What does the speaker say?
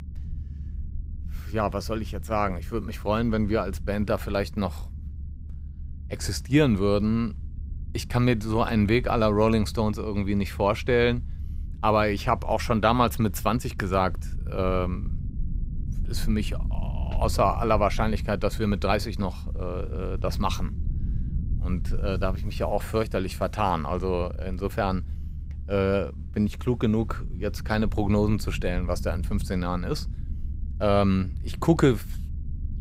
ja, was soll ich jetzt sagen? Ich würde mich freuen, wenn wir als Band da vielleicht noch existieren würden. Ich kann mir so einen Weg aller Rolling Stones irgendwie nicht vorstellen. Aber ich habe auch schon damals mit 20 gesagt, ähm, ist für mich außer aller Wahrscheinlichkeit, dass wir mit 30 noch äh, das machen. Und äh, da habe ich mich ja auch fürchterlich vertan. Also insofern äh, bin ich klug genug, jetzt keine Prognosen zu stellen, was da in 15 Jahren ist. Ähm, ich gucke